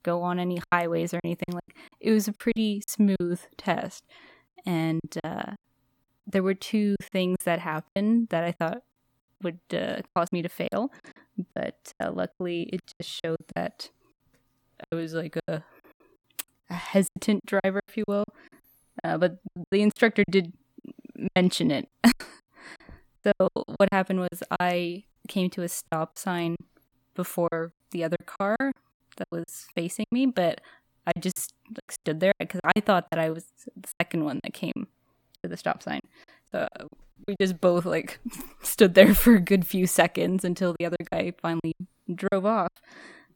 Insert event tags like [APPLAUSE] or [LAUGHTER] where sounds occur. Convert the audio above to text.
go on any highways or anything like it was a pretty smooth test and uh, there were two things that happened that i thought would uh, cause me to fail but uh, luckily it just showed that i was like a, a hesitant driver if you will uh, but the instructor did mention it [LAUGHS] so what happened was i came to a stop sign before the other car that was facing me but i just like stood there because i thought that i was the second one that came to the stop sign so we just both like [LAUGHS] stood there for a good few seconds until the other guy finally drove off